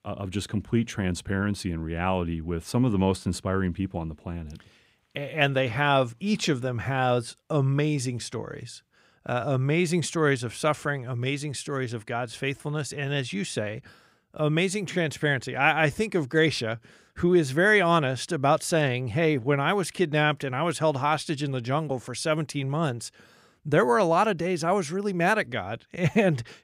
of just complete transparency and reality with some of the most inspiring people on the planet and they have each of them has amazing stories uh, amazing stories of suffering amazing stories of god's faithfulness and as you say amazing transparency i, I think of gracia who is very honest about saying hey when i was kidnapped and i was held hostage in the jungle for 17 months there were a lot of days I was really mad at God and